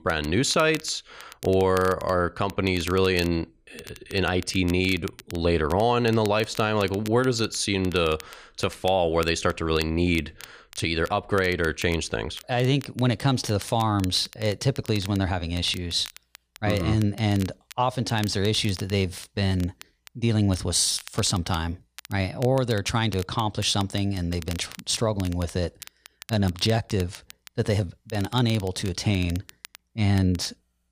brand new sites, or are companies really in? an it need later on in the lifetime like where does it seem to to fall where they start to really need to either upgrade or change things i think when it comes to the farms it typically is when they're having issues right uh-huh. and, and oftentimes they're issues that they've been dealing with for some time right or they're trying to accomplish something and they've been tr- struggling with it an objective that they have been unable to attain and